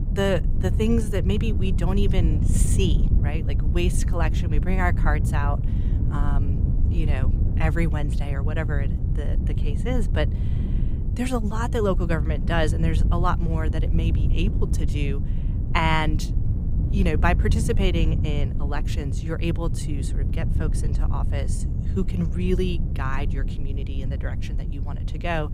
the the things that maybe we don't even see, right? Like waste collection, we bring our carts out, um, you know, every Wednesday or whatever the the case is. But there's a lot that local government does, and there's a lot more that it may be able to do, and. You know, by participating in elections, you're able to sort of get folks into office who can really guide your community in the direction that you want it to go.